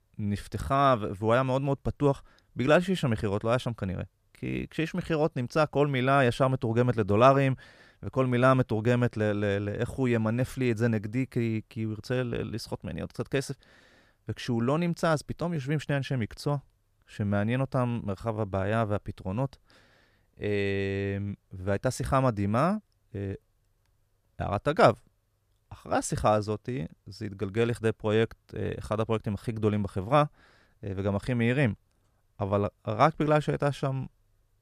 נפתחה והוא היה מאוד מאוד פתוח בגלל שיש שם מכירות, לא היה שם כנראה. כי כשיש מכירות נמצא, כל מילה ישר מתורגמת לדולרים וכל מילה מתורגמת לאיך ל- ל- ל- הוא ימנף לי את זה נגדי כי, כי הוא ירצה לסחוט ל- ממני עוד קצת כסף. וכשהוא לא נמצא, אז פתאום יושבים שני אנשי מקצוע שמעניין אותם מרחב הבעיה והפתרונות. אה, והייתה שיחה מדהימה, אה, הערת אגב. אחרי השיחה הזאתי, זה התגלגל לכדי פרויקט, אחד הפרויקטים הכי גדולים בחברה וגם הכי מהירים. אבל רק בגלל שהייתה שם